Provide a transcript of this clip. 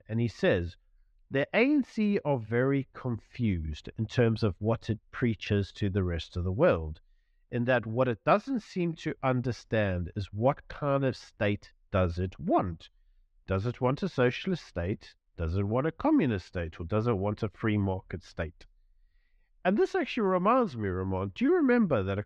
and he says the ANC are very confused in terms of what it preaches to the rest of the world, in that what it doesn't seem to understand is what kind of state does it want? Does it want a socialist state? Does it want a communist state? Or does it want a free market state? And this actually reminds me, Ramon. Do you remember that a